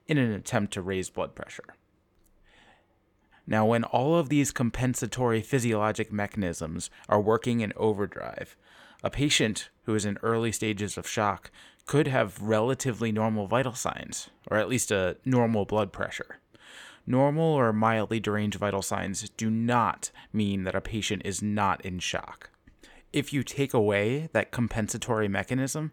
in an attempt to raise blood pressure. Now, when all of these compensatory physiologic mechanisms are working in overdrive, a patient who is in early stages of shock could have relatively normal vital signs, or at least a normal blood pressure. Normal or mildly deranged vital signs do not mean that a patient is not in shock. If you take away that compensatory mechanism,